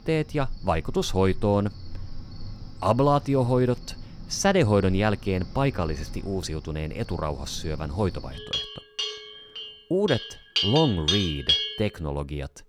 ja vaikutushoitoon. Ablaatiohoidot, sädehoidon jälkeen paikallisesti uusiutuneen eturauhassyövän hoitovaihtoehto. Uudet long-read-teknologiat